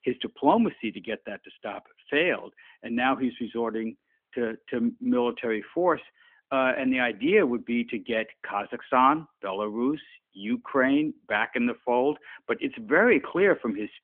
his diplomacy to get that to stop failed. And now he's resorting to, to military force. Uh, and the idea would be to get Kazakhstan, Belarus, Ukraine back in the fold. But it's very clear from his